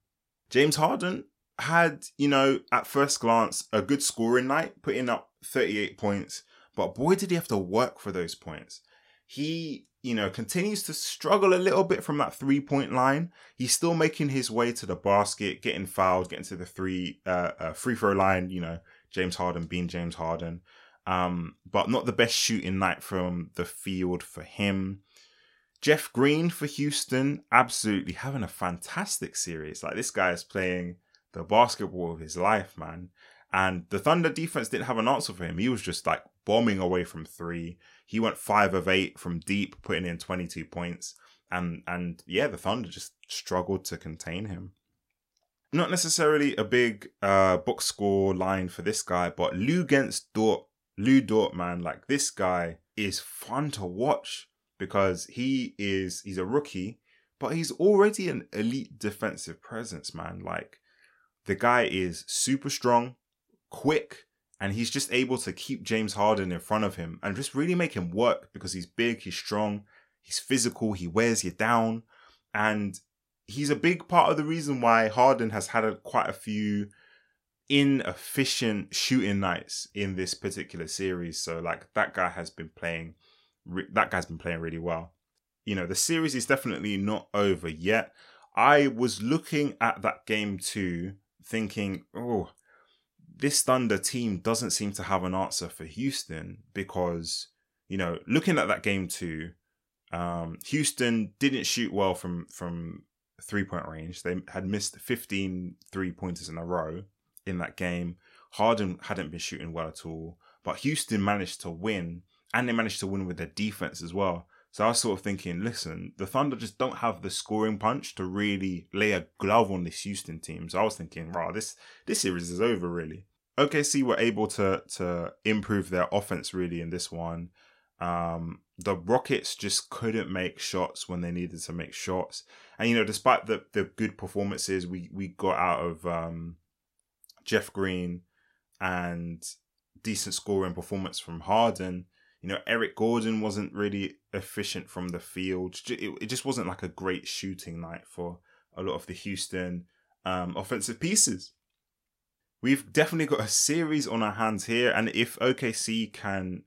James Harden had, you know, at first glance, a good scoring night, putting up 38 points, but boy did he have to work for those points. He, you know, continues to struggle a little bit from that three-point line. He's still making his way to the basket, getting fouled, getting to the three uh, uh free throw line, you know james harden being james harden um, but not the best shooting night from the field for him jeff green for houston absolutely having a fantastic series like this guy is playing the basketball of his life man and the thunder defense didn't have an answer for him he was just like bombing away from three he went five of eight from deep putting in 22 points and and yeah the thunder just struggled to contain him not necessarily a big uh book score line for this guy, but Lou Gens Dort, Lou man, like this guy is fun to watch because he is he's a rookie, but he's already an elite defensive presence, man. Like the guy is super strong, quick, and he's just able to keep James Harden in front of him and just really make him work because he's big, he's strong, he's physical, he wears you down, and He's a big part of the reason why Harden has had a, quite a few inefficient shooting nights in this particular series. So, like that guy has been playing, re- that guy's been playing really well. You know, the series is definitely not over yet. I was looking at that game two, thinking, oh, this Thunder team doesn't seem to have an answer for Houston because, you know, looking at that game two, um, Houston didn't shoot well from from three-point range they had missed 15 three-pointers in a row in that game Harden hadn't been shooting well at all but Houston managed to win and they managed to win with their defense as well so I was sort of thinking listen the Thunder just don't have the scoring punch to really lay a glove on this Houston team so I was thinking wow this this series is over really okay see we able to to improve their offense really in this one Um the Rockets just couldn't make shots when they needed to make shots and you know despite the the good performances we we got out of um, Jeff Green and decent scoring performance from Harden you know Eric Gordon wasn't really efficient from the field it, it just wasn't like a great shooting night for a lot of the Houston um, offensive pieces we've definitely got a series on our hands here and if OKC can